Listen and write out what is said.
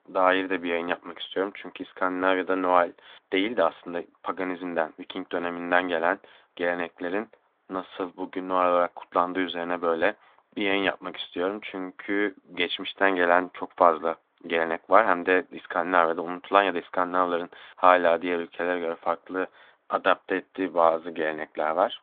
dair de bir yayın yapmak istiyorum. Çünkü İskandinavya'da Noel değil de aslında paganizmden, Viking döneminden gelen geleneklerin nasıl bugün Noel olarak kutlandığı üzerine böyle bir yayın yapmak istiyorum. Çünkü geçmişten gelen çok fazla gelenek var. Hem de İskandinavya'da unutulan ya da İskandinavların hala diğer ülkelere göre farklı adapte ettiği bazı gelenekler var.